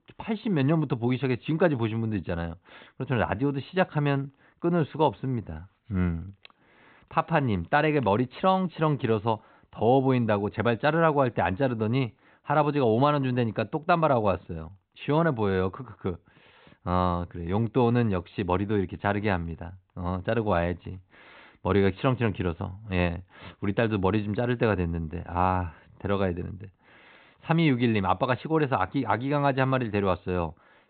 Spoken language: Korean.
80몇 년부터 보기 시작해 지금까지 보신 분들 있잖아요. 그렇지만, 라디오도 시작하면 끊을 수가 없습니다. 음. 파파님, 딸에게 머리 치렁치렁 길어서 더워 보인다고 제발 자르라고 할때안 자르더니, 할아버지가 5만원 준다니까 똑단발하고 왔어요. 시원해 보여요. 크크크. 어, 그래. 용돈은 역시 머리도 이렇게 자르게 합니다. 어, 자르고 와야지. 머리가 치렁치렁 길어서. 예. 우리 딸도 머리 좀 자를 때가 됐는데. 아, 데려가야 되는데. 3261님. 아빠가 시골에서 아기, 아기 강아지 한 마리를 데려왔어요.